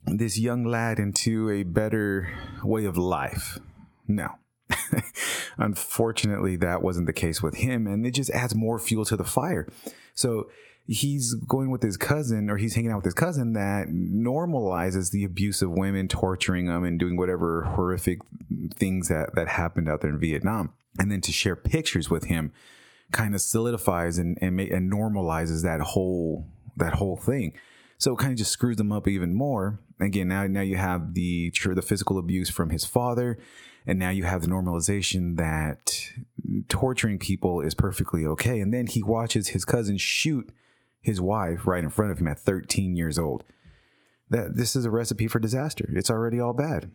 this young lad into a better way of life. No. Unfortunately, that wasn't the case with him, and it just adds more fuel to the fire. So he's going with his cousin, or he's hanging out with his cousin that normalizes the abuse of women torturing them and doing whatever horrific things that, that happened out there in Vietnam. And then to share pictures with him kind of solidifies and and, and normalizes that whole that whole thing. So it kind of just screws them up even more. Again, now, now you have the the physical abuse from his father and now you have the normalization that torturing people is perfectly okay and then he watches his cousin shoot his wife right in front of him at 13 years old that this is a recipe for disaster it's already all bad